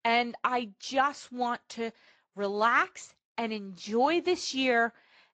and I just want to relax and enjoy this year